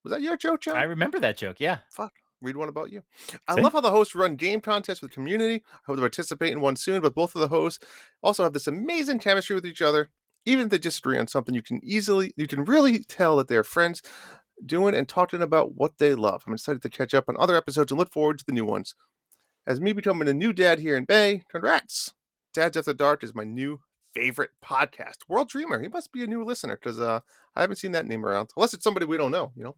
Was that your joke, Joe? I remember that joke, yeah. Fuck. Read one about you. I See? love how the hosts run game contests with the community. I hope to participate in one soon, but both of the hosts also have this amazing chemistry with each other. Even if they disagree on something, you can easily you can really tell that they're friends doing and talking about what they love. I'm excited to catch up on other episodes and look forward to the new ones. As me becoming a new dad here in Bay, congrats. Dad's at the dark is my new favorite podcast. World Dreamer. He must be a new listener, because uh I haven't seen that name around. Unless it's somebody we don't know, you know.